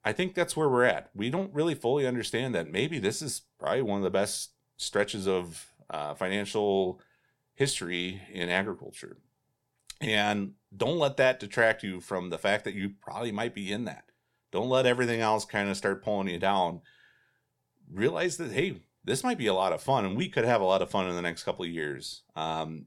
I think that's where we're at. We don't really fully understand that maybe this is probably one of the best stretches of uh, financial history in agriculture. And don't let that detract you from the fact that you probably might be in that. Don't let everything else kind of start pulling you down. Realize that, hey, this might be a lot of fun and we could have a lot of fun in the next couple of years.